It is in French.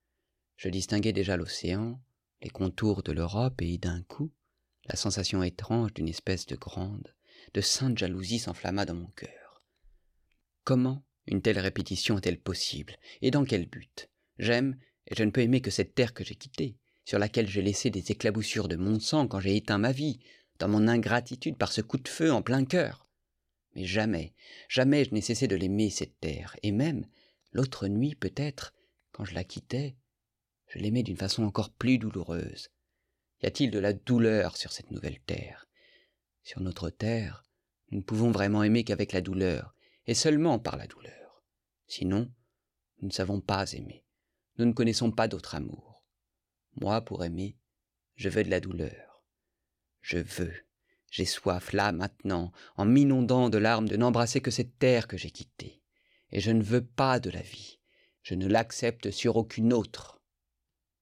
Je distinguais déjà l'océan, les contours de l'Europe, et d'un coup, la sensation étrange d'une espèce de grande, de sainte jalousie s'enflamma dans mon cœur. Comment une telle répétition est-elle possible, et dans quel but? J'aime, et je ne peux aimer que cette terre que j'ai quittée, sur laquelle j'ai laissé des éclaboussures de mon sang quand j'ai éteint ma vie, dans mon ingratitude par ce coup de feu en plein cœur. Mais jamais, jamais je n'ai cessé de l'aimer, cette terre, et même, l'autre nuit peut-être, quand je la quittais, je l'aimais d'une façon encore plus douloureuse. Y a-t-il de la douleur sur cette nouvelle terre Sur notre terre, nous ne pouvons vraiment aimer qu'avec la douleur, et seulement par la douleur. Sinon, nous ne savons pas aimer, nous ne connaissons pas d'autre amour. Moi, pour aimer, je veux de la douleur. Je veux, j'ai soif là maintenant, en m'inondant de larmes de n'embrasser que cette terre que j'ai quittée. Et je ne veux pas de la vie, je ne l'accepte sur aucune autre